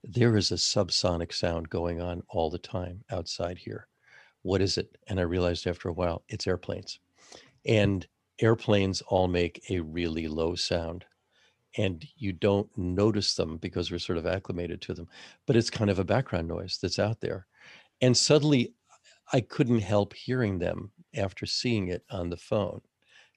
there is a subsonic sound going on all the time outside here. What is it? And I realized after a while, it's airplanes. And airplanes all make a really low sound and you don't notice them because we're sort of acclimated to them. But it's kind of a background noise that's out there. And suddenly, I couldn't help hearing them after seeing it on the phone.